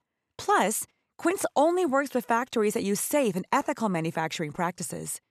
Plus, Quince only works with factories that use safe and ethical manufacturing practices.